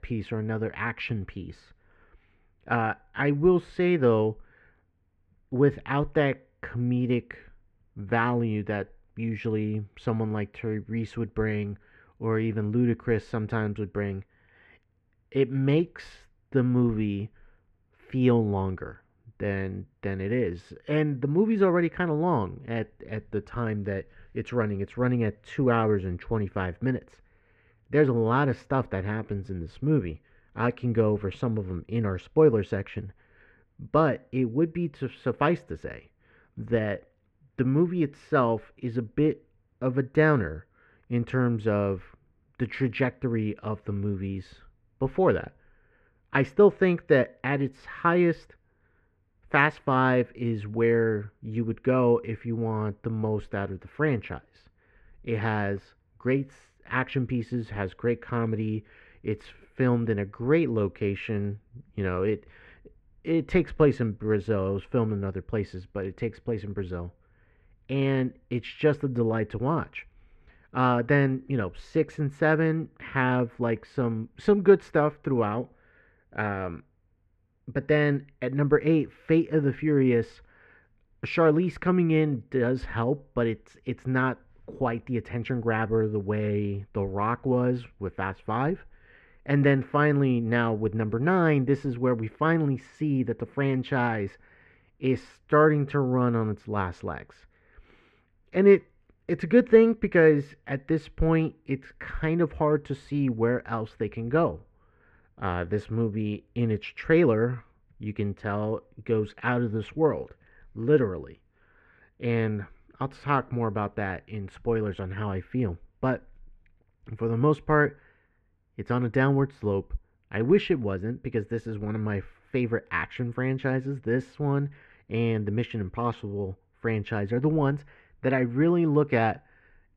piece or another action piece. Uh, I will say, though, without that comedic value that usually someone like Terry Reese would bring, or even Ludacris sometimes would bring, it makes the movie feel longer. Than, than it is and the movie's already kind of long at, at the time that it's running it's running at two hours and 25 minutes there's a lot of stuff that happens in this movie i can go over some of them in our spoiler section but it would be to suffice to say that the movie itself is a bit of a downer in terms of the trajectory of the movies before that i still think that at its highest Fast Five is where you would go if you want the most out of the franchise. It has great action pieces, has great comedy, it's filmed in a great location, you know, it it takes place in Brazil. It was filmed in other places, but it takes place in Brazil. And it's just a delight to watch. Uh, then, you know, 6 and 7 have like some some good stuff throughout. Um but then, at number eight, Fate of the Furious, Charlize coming in does help, but it's it's not quite the attention grabber the way the Rock was with Fast Five. And then finally, now with number nine, this is where we finally see that the franchise is starting to run on its last legs. And it, it's a good thing because at this point, it's kind of hard to see where else they can go. Uh, this movie in its trailer, you can tell, goes out of this world, literally. And I'll talk more about that in spoilers on how I feel. But for the most part, it's on a downward slope. I wish it wasn't because this is one of my favorite action franchises. This one and the Mission Impossible franchise are the ones that I really look at